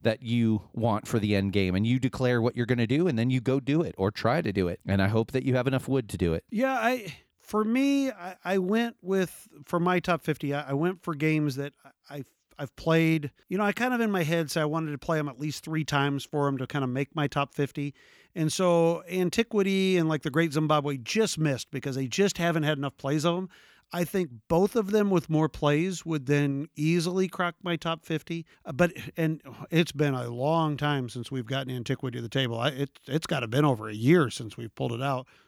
that you want for the end game. And you declare what you're going to do, and then you go do it or try to do it. And I hope that you have enough wood to do it. Yeah, I. For me, I went with for my top 50. I went for games that I've played. You know, I kind of in my head say I wanted to play them at least three times for them to kind of make my top 50. And so Antiquity and like the Great Zimbabwe just missed because they just haven't had enough plays of them. I think both of them with more plays would then easily crack my top 50 but and it's been a long time since we've gotten antiquity to the table. I, it it's got to been over a year since we've pulled it out.